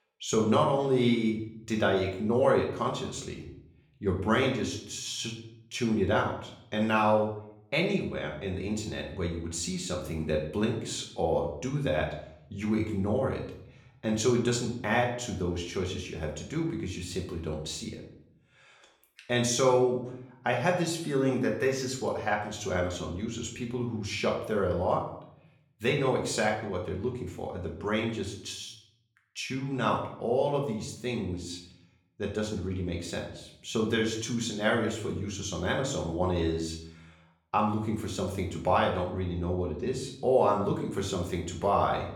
so not only did i ignore it consciously your brain just tuned it out and now anywhere in the internet where you would see something that blinks or do that you ignore it and so it doesn't add to those choices you have to do because you simply don't see it. And so I have this feeling that this is what happens to Amazon users. People who shop there a lot, they know exactly what they're looking for. The brain just tune out all of these things that doesn't really make sense. So there's two scenarios for users on Amazon one is I'm looking for something to buy, I don't really know what it is, or I'm looking for something to buy.